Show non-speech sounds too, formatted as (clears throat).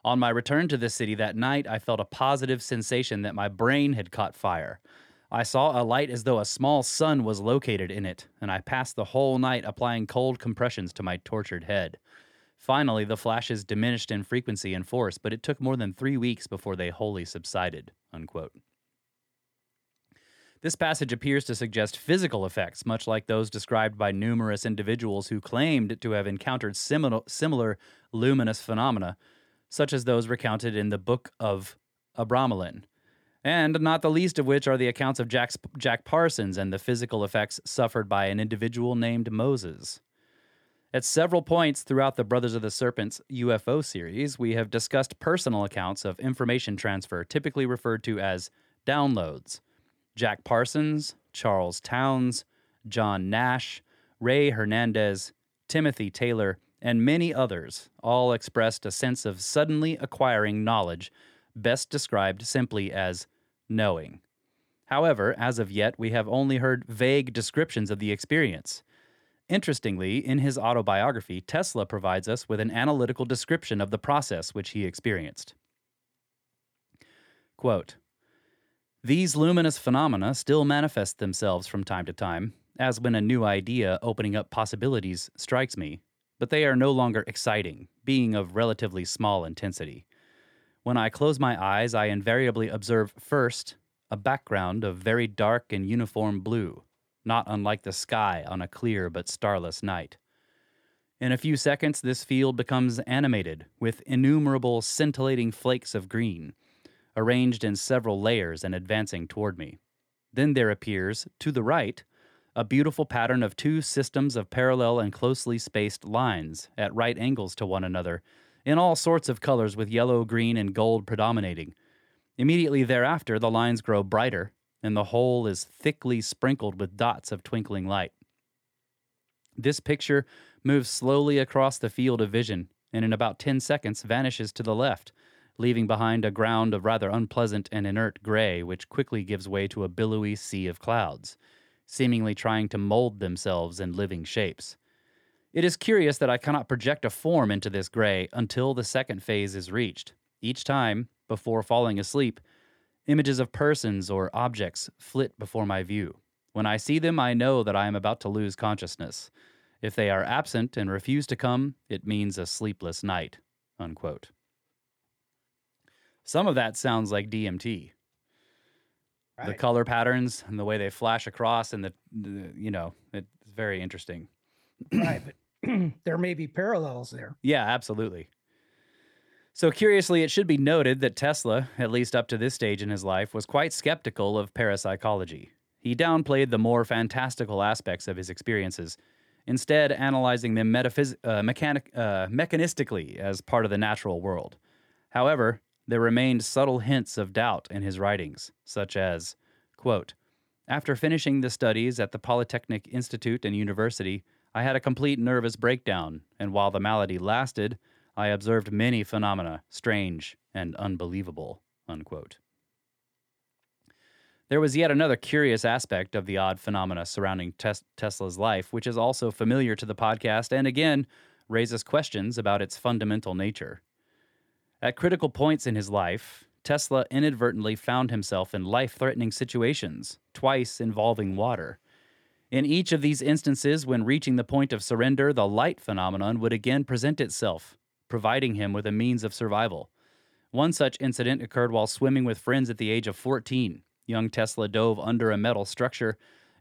On my return to the city that night, I felt a positive sensation that my brain had caught fire. I saw a light as though a small sun was located in it and I passed the whole night applying cold compressions to my tortured head. Finally the flashes diminished in frequency and force, but it took more than 3 weeks before they wholly subsided." Unquote. This passage appears to suggest physical effects much like those described by numerous individuals who claimed to have encountered simil- similar luminous phenomena, such as those recounted in the Book of Abramelin. And not the least of which are the accounts of Jack, Sp- Jack Parsons and the physical effects suffered by an individual named Moses. At several points throughout the Brothers of the Serpents UFO series, we have discussed personal accounts of information transfer, typically referred to as downloads. Jack Parsons, Charles Towns, John Nash, Ray Hernandez, Timothy Taylor, and many others all expressed a sense of suddenly acquiring knowledge, best described simply as knowing. However, as of yet we have only heard vague descriptions of the experience. Interestingly, in his autobiography, Tesla provides us with an analytical description of the process which he experienced. Quote, "These luminous phenomena still manifest themselves from time to time, as when a new idea opening up possibilities strikes me, but they are no longer exciting, being of relatively small intensity." When I close my eyes, I invariably observe first a background of very dark and uniform blue, not unlike the sky on a clear but starless night. In a few seconds, this field becomes animated with innumerable scintillating flakes of green, arranged in several layers and advancing toward me. Then there appears, to the right, a beautiful pattern of two systems of parallel and closely spaced lines at right angles to one another. In all sorts of colors, with yellow, green, and gold predominating. Immediately thereafter, the lines grow brighter, and the whole is thickly sprinkled with dots of twinkling light. This picture moves slowly across the field of vision, and in about 10 seconds vanishes to the left, leaving behind a ground of rather unpleasant and inert gray, which quickly gives way to a billowy sea of clouds, seemingly trying to mold themselves in living shapes. It is curious that I cannot project a form into this gray until the second phase is reached. Each time, before falling asleep, images of persons or objects flit before my view. When I see them, I know that I am about to lose consciousness. If they are absent and refuse to come, it means a sleepless night. Unquote. Some of that sounds like DMT. Right. The color patterns and the way they flash across, and the, you know, it's very interesting. Right, (clears throat) (clears throat) there may be parallels there. Yeah, absolutely. So, curiously, it should be noted that Tesla, at least up to this stage in his life, was quite skeptical of parapsychology. He downplayed the more fantastical aspects of his experiences, instead, analyzing them metaphys- uh, mechani- uh, mechanistically as part of the natural world. However, there remained subtle hints of doubt in his writings, such as quote, After finishing the studies at the Polytechnic Institute and University, I had a complete nervous breakdown, and while the malady lasted, I observed many phenomena strange and unbelievable. There was yet another curious aspect of the odd phenomena surrounding Tesla's life, which is also familiar to the podcast and again raises questions about its fundamental nature. At critical points in his life, Tesla inadvertently found himself in life threatening situations, twice involving water. In each of these instances, when reaching the point of surrender, the light phenomenon would again present itself, providing him with a means of survival. One such incident occurred while swimming with friends at the age of 14. Young Tesla dove under a metal structure